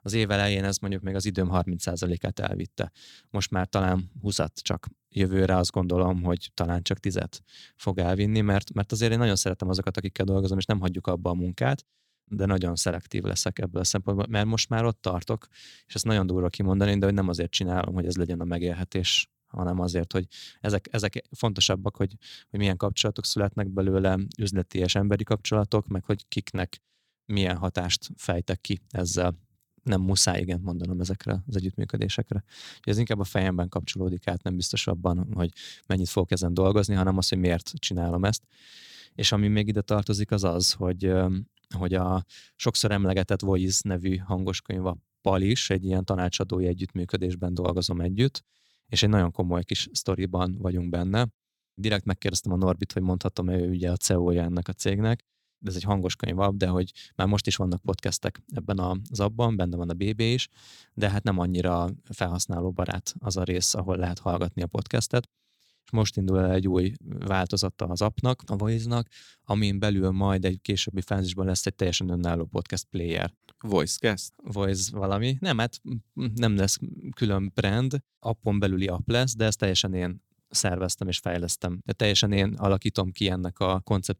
az év elején ez mondjuk még az időm 30%-át elvitte. Most már talán 20 csak jövőre azt gondolom, hogy talán csak 10 fog elvinni, mert, mert azért én nagyon szeretem azokat, akikkel dolgozom, és nem hagyjuk abba a munkát, de nagyon szelektív leszek ebből a szempontból, mert most már ott tartok, és ezt nagyon durva kimondani, de hogy nem azért csinálom, hogy ez legyen a megélhetés hanem azért, hogy ezek, ezek fontosabbak, hogy, hogy, milyen kapcsolatok születnek belőle, üzleti és emberi kapcsolatok, meg hogy kiknek milyen hatást fejtek ki ezzel. Nem muszáj, igen, mondanom ezekre az együttműködésekre. Úgyhogy ez inkább a fejemben kapcsolódik át, nem biztos abban, hogy mennyit fogok ezen dolgozni, hanem az, hogy miért csinálom ezt. És ami még ide tartozik, az az, hogy, hogy a sokszor emlegetett Voice nevű hangoskönyv a Palis, egy ilyen tanácsadói együttműködésben dolgozom együtt, és egy nagyon komoly kis sztoriban vagyunk benne. Direkt megkérdeztem a Norbit, hogy mondhatom -e ő ugye a ceo ennek a cégnek, de ez egy hangos könyv de hogy már most is vannak podcastek ebben az abban, benne van a BB is, de hát nem annyira felhasználó barát az a rész, ahol lehet hallgatni a podcastet. Most indul el egy új változata az appnak, a voice-nak, amin belül majd egy későbbi fázisban lesz egy teljesen önálló podcast player. voice cast. Voice valami. Nem, hát nem lesz külön brand, appon belüli app lesz, de ezt teljesen én szerveztem és fejlesztem. De teljesen én alakítom ki ennek a